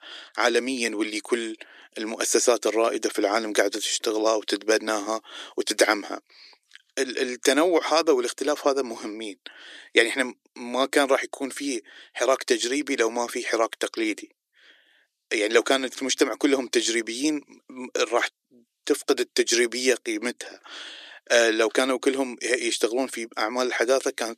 عالميا واللي كل المؤسسات الرائدة في العالم قاعدة تشتغلها وتتبناها وتدعمها. التنوع هذا والاختلاف هذا مهمين. يعني احنا ما كان راح يكون في حراك تجريبي لو ما في حراك تقليدي. يعني لو كانت في المجتمع كلهم تجريبيين راح تفقد التجريبية قيمتها. لو كانوا كلهم يشتغلون في اعمال الحداثة